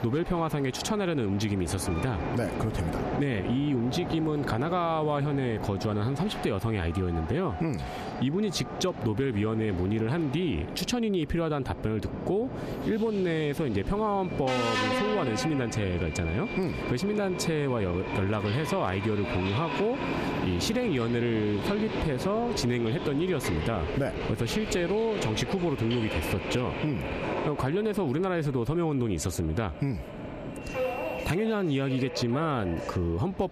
노벨 평화상에 추천하려는 움직임이 있었습니다. 네 그렇습니다. 네이 움직임은 가나가와현에 거주하는 한 30대 여성의 아이디어였는데요. 음. 이분이 직접 노벨위원회에 문의를 한뒤 추천인이 필요하다는 답변을 듣고 일본 내에서 이제 평화헌법을 소호하는 시민단체가 있잖아요 응. 그 시민단체와 여, 연락을 해서 아이디어를 공유하고 이 실행위원회를 설립해서 진행을 했던 일이었습니다 네. 그래서 실제로 정식 후보로 등록이 됐었죠 응. 관련해서 우리나라에서도 서명운동이 있었습니다 응. 당연한 이야기겠지만 그